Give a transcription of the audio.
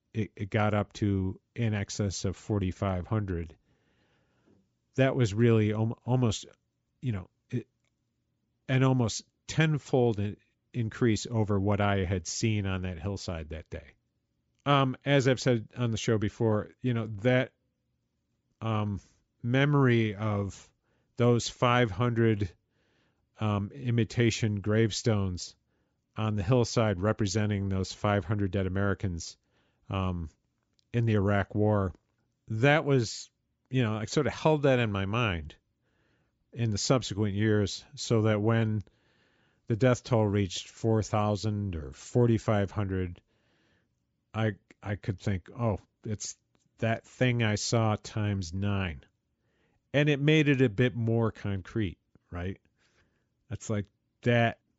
it, it got up to in excess of 4500. That was really om- almost, you know, it, an almost tenfold in, increase over what I had seen on that hillside that day. Um as I've said on the show before, you know, that um Memory of those 500 um, imitation gravestones on the hillside representing those 500 dead Americans um, in the Iraq war. That was, you know, I sort of held that in my mind in the subsequent years so that when the death toll reached 4,000 or 4,500, I, I could think, oh, it's that thing I saw times nine. And it made it a bit more concrete, right? That's like that